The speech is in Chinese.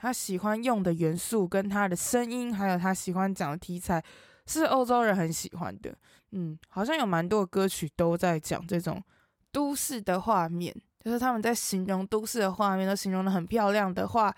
喜欢用的元素跟他的声音，还有他喜欢讲的题材，是欧洲人很喜欢的，嗯，好像有蛮多歌曲都在讲这种都市的画面，就是他们在形容都市的画面都形容的很漂亮的话